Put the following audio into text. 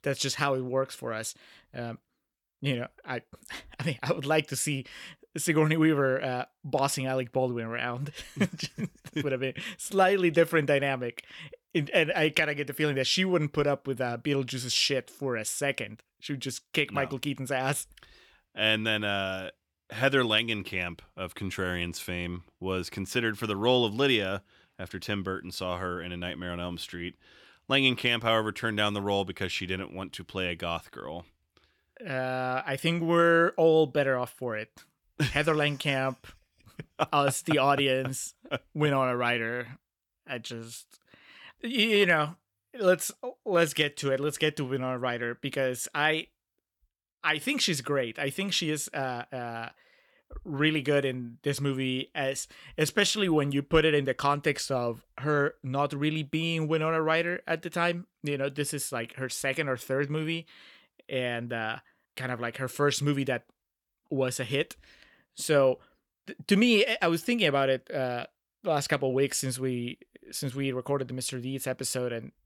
that's just how it works for us. Um, you know, I I mean I would like to see Sigourney Weaver uh, bossing Alec Baldwin around. would have been slightly different dynamic, and, and I kind of get the feeling that she wouldn't put up with uh, Beetlejuice's shit for a second. She would just kick no. Michael Keaton's ass, and then. uh Heather Langenkamp of Contrarians fame was considered for the role of Lydia after Tim Burton saw her in A Nightmare on Elm Street. Langenkamp, however, turned down the role because she didn't want to play a goth girl. Uh I think we're all better off for it. Heather Langenkamp, us the audience, win on a writer. I just, you know, let's let's get to it. Let's get to win on writer because I i think she's great i think she is uh, uh, really good in this movie as especially when you put it in the context of her not really being winona writer at the time you know this is like her second or third movie and uh, kind of like her first movie that was a hit so th- to me i was thinking about it uh Last couple of weeks since we since we recorded the Mr. Deeds episode and